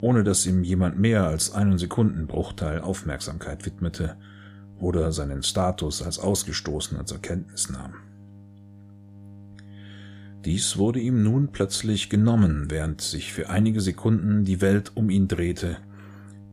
ohne dass ihm jemand mehr als einen Sekundenbruchteil Aufmerksamkeit widmete oder seinen Status als ausgestoßen als Erkenntnis nahm. Dies wurde ihm nun plötzlich genommen, während sich für einige Sekunden die Welt um ihn drehte,